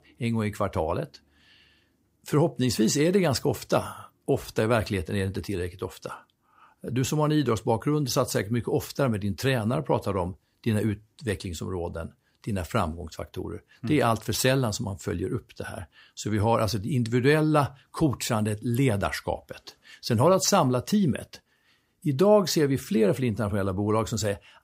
en gång i kvartalet? Förhoppningsvis är det ganska ofta. ofta. I verkligheten är det inte tillräckligt ofta. Du som har en idrottsbakgrund satt säkert mycket oftare med din tränare och om dina utvecklingsområden, dina framgångsfaktorer. Mm. Det är allt för sällan som man följer upp det här. Så vi har alltså det individuella coachandet, ledarskapet. Sen har du att samla teamet. Idag ser vi flera, flera internationella bolag som säger